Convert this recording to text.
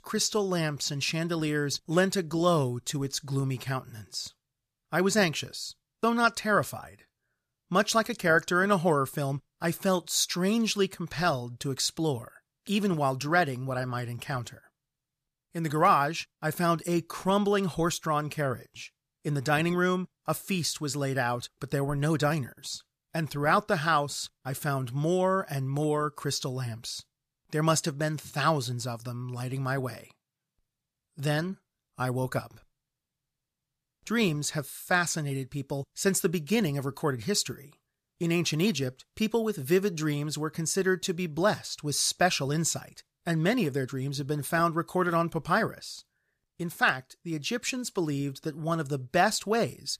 crystal lamps and chandeliers lent a glow to its gloomy countenance. I was anxious, though not terrified. Much like a character in a horror film, I felt strangely compelled to explore, even while dreading what I might encounter. In the garage, I found a crumbling horse drawn carriage. In the dining room, a feast was laid out, but there were no diners. And throughout the house, I found more and more crystal lamps. There must have been thousands of them lighting my way. Then I woke up. Dreams have fascinated people since the beginning of recorded history. In ancient Egypt, people with vivid dreams were considered to be blessed with special insight, and many of their dreams have been found recorded on papyrus. In fact, the Egyptians believed that one of the best ways